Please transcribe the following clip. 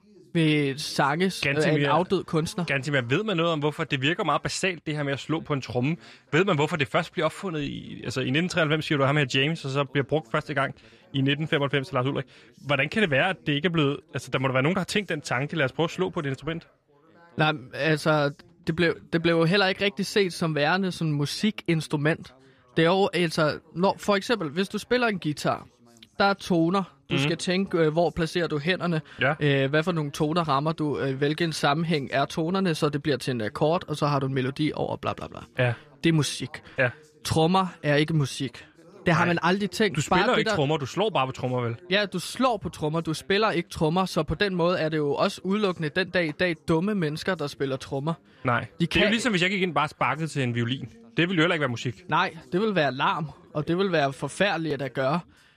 ved sanges mere, af en afdød kunstner? Ganske mere, ved man noget om, hvorfor det virker meget basalt, det her med at slå på en tromme? Ved man, hvorfor det først bliver opfundet i... Altså i 1993, siger du, det ham her James, og så bliver brugt første gang i 1995 til Lars Ulrik. Hvordan kan det være, at det ikke er blevet... Altså, der må der være nogen, der har tænkt den tanke, lad os prøve at slå på et instrument? Nej, altså... Det blev, det blev jo heller ikke rigtig set som værende et musikinstrument. Det er jo, altså, når, for eksempel, hvis du spiller en guitar, der er toner. Du mm. skal tænke hvor placerer du hænderne? Ja. Hvad for nogle toner rammer du? Hvilken sammenhæng er tonerne så det bliver til en akkord og så har du en melodi over blablabla. Bla, bla. ja. Det er musik. Ja. Trommer er ikke musik. Det Nej. har man aldrig tænkt. Du spiller bare, ikke der... trommer, du slår bare på trommer vel. Ja, du slår på trommer, du spiller ikke trommer, så på den måde er det jo også udelukkende den dag i dag dumme mennesker der spiller trommer. Nej. De kan... Det er jo ligesom, hvis jeg ikke bare sparkede til en violin. Det vil jo heller ikke være musik. Nej, det vil være larm og det vil være forfærdeligt at gøre.